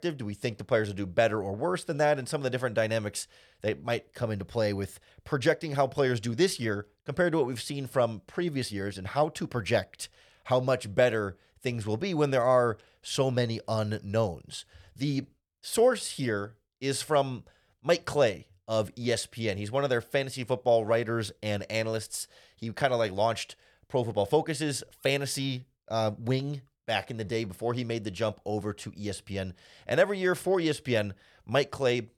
Do we think the players will do better or worse than that? And some of the different dynamics that might come into play with projecting how players do this year compared to what we've seen from previous years and how to project how much better things will be when there are so many unknowns. The source here is from Mike Clay of ESPN. He's one of their fantasy football writers and analysts. He kind of like launched. Pro Football Focus's fantasy uh, wing back in the day before he made the jump over to ESPN, and every year for ESPN, Mike Clay